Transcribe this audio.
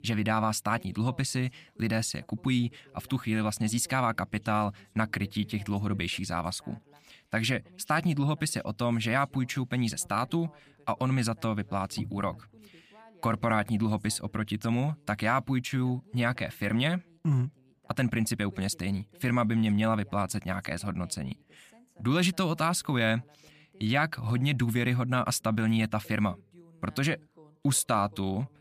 že vydává státní dluhopisy, lidé si je kupují a v tu chvíli vlastně získává kapitál na krytí těch dlouhodobějších závazků. Takže státní dluhopis je o tom, že já půjčuju peníze státu a on mi za to vyplácí úrok. Korporátní dluhopis oproti tomu, tak já půjčuju nějaké firmě a ten princip je úplně stejný. Firma by mě měla vyplácet nějaké zhodnocení. Důležitou otázkou je, jak hodně důvěryhodná a stabilní je ta firma. Protože u státu,